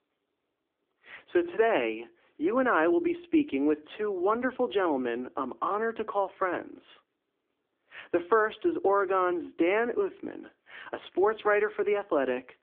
So today, you and I will be speaking with two wonderful gentlemen I'm honored to call friends. The first is Oregon's Dan Uthman, a sports writer for The Athletic,